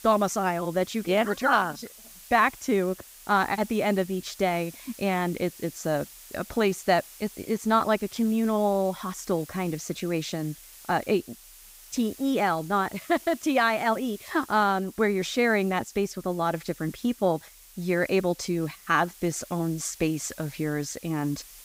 domicile that you can yeah. return back to uh, at the end of each day and it's it's a a place that it's not like a communal hostel kind of situation. Uh, a T-E-L, a T E L, not T I L E, where you're sharing that space with a lot of different people. You're able to have this own space of yours. And